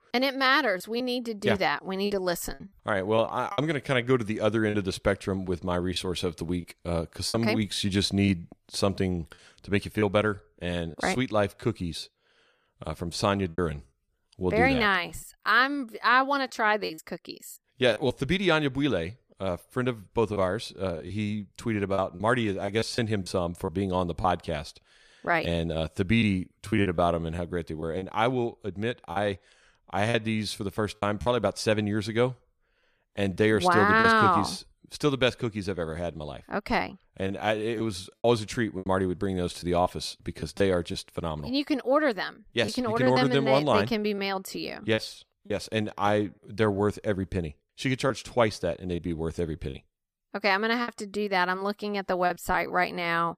and it matters. We need to do yeah. that. We need to listen. All right. Well, I, I'm going to kind of go to the other end of the spectrum with my resource of the week. Because uh, some okay. weeks you just need something to make you feel better, and sweet right. life cookies uh, from Sonia Duran. Very do that. nice. I'm. I want to try these cookies. Yeah. Well, Thabidi Anya a friend of both of ours, uh, he tweeted about Marty. I guess sent him some for being on the podcast. Right, and uh, Thabiti tweeted about them and how great they were. And I will admit, i I had these for the first time probably about seven years ago, and they are wow. still the best cookies, still the best cookies I've ever had in my life. Okay, and I, it was always a treat when Marty would bring those to the office because they are just phenomenal. And you can order them. Yes, you can order, you can order them, them and they, online. They can be mailed to you. Yes, yes, and I they're worth every penny. She so could charge twice that, and they'd be worth every penny. Okay, I'm going to have to do that. I'm looking at the website right now.